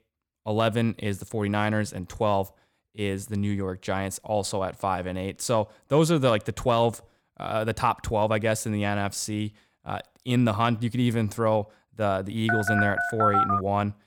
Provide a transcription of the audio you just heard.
11 is the 49ers and 12 is the New York Giants also at 5 and 8. So those are the like the 12 uh, the top 12 I guess in the NFC uh, in the hunt. You could even throw the the Eagles in there at 4-8 and 1.